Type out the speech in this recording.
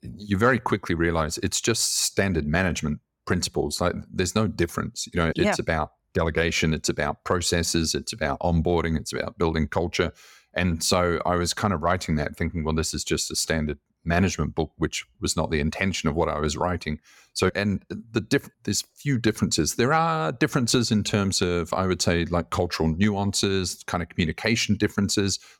you very quickly realize it's just standard management principles like there's no difference you know it's yeah. about delegation it's about processes it's about onboarding it's about building culture and so I was kind of writing that thinking, well, this is just a standard management book, which was not the intention of what I was writing. So, and the diff, there's few differences. There are differences in terms of, I would say, like cultural nuances, kind of communication differences,